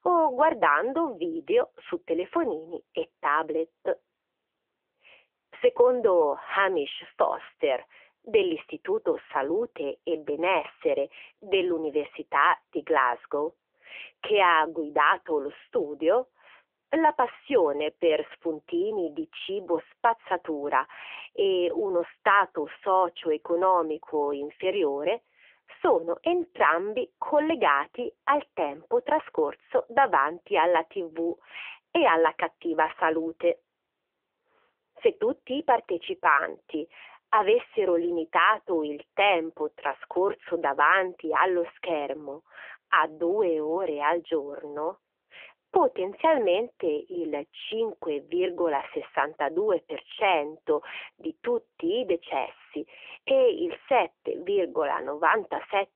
o guardando video su telefonini e tablet. Secondo Hamish Foster, dell'Istituto Salute e Benessere dell'Università di Glasgow, che ha guidato lo studio, la passione per spuntini di cibo spazzatura e uno stato socio-economico inferiore sono entrambi collegati al tempo trascorso davanti alla TV e alla cattiva salute. Se tutti i partecipanti avessero limitato il tempo trascorso davanti allo schermo a due ore al giorno, Potenzialmente il 5,62% di tutti i decessi e il